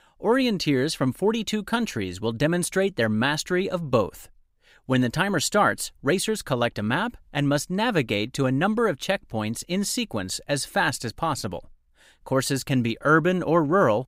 orienteers from 42 countries will demonstrate their mastery of both. When the timer starts, racers collect a map and must navigate to a number of checkpoints in sequence as fast as possible. Courses can be urban or rural,